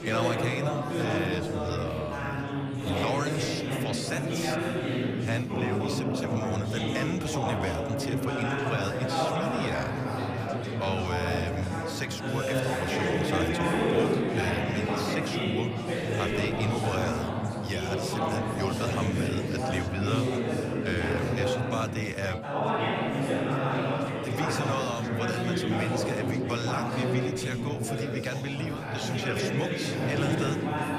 En amerikaner, øh, som hedder Love. Lawrence Forsats, han blev i september måned den anden person i verden til at få indopereret et svinehjerte. Og øh, seks uger efter operationen, så er han så gået bort. Øh, men i seks uger har det indopererede hjerte simpelthen hjulpet ham med at leve videre. Øh, og jeg synes bare, det er... Det viser noget om, hvordan man som menneske er Hvor langt vi er villige til at gå, fordi vi gerne vil livet. Det synes ja. jeg er smukt mm. et eller andet sted.